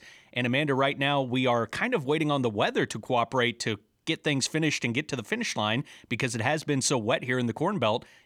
And Amanda, right now, we are kind of waiting on the weather to cooperate to get things finished and get to the finish line because it has been so wet here in the Corn Belt